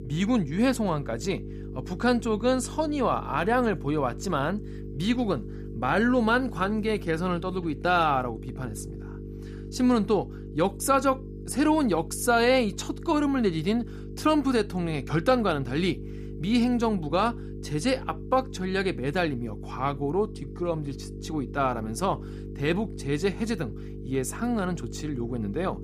미군 유해송환까지 북한 쪽은 선의와 아량을 보여왔지만 미국은 말로만 관계 개선을 떠들고 있다라고 비판했습니다. 신문은 또 역사적 새로운 역사의 첫 걸음을 내디딘 트럼프 대통령의 결단과는 달리 미 행정부가 제재 압박 전략에 매달리며 과거로 뒷걸음질 치고 있다라면서 대북 제재 해제 등 이에 상응하는 조치를 요구했는데요.